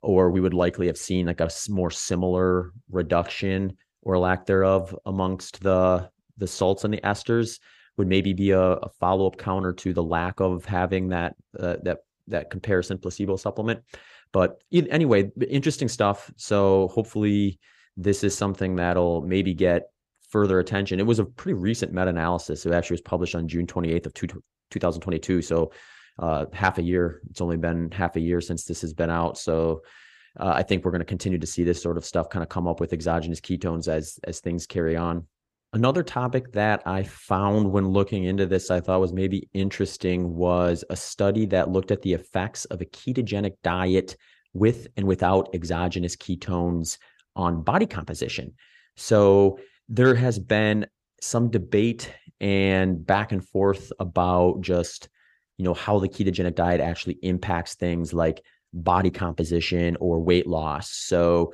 or we would likely have seen like a more similar reduction or lack thereof amongst the the salts and the esters would maybe be a, a follow-up counter to the lack of having that uh, that that comparison placebo supplement but in, anyway interesting stuff so hopefully this is something that'll maybe get further attention. it was a pretty recent meta-analysis. it actually was published on june 28th of 2022. so uh, half a year. it's only been half a year since this has been out. so uh, i think we're going to continue to see this sort of stuff kind of come up with exogenous ketones as, as things carry on. another topic that i found when looking into this i thought was maybe interesting was a study that looked at the effects of a ketogenic diet with and without exogenous ketones on body composition. so there has been some debate and back and forth about just you know how the ketogenic diet actually impacts things like body composition or weight loss so